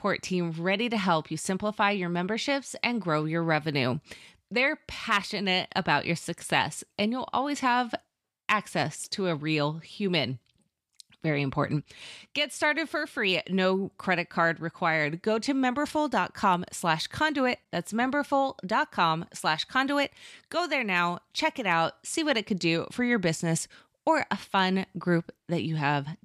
team, ready to help you simplify your memberships and grow your revenue. They're passionate about your success, and you'll always have access to a real human very important. Get started for free, no credit card required. Go to memberful.com/conduit. That's memberful.com/conduit. Go there now, check it out, see what it could do for your business or a fun group that you have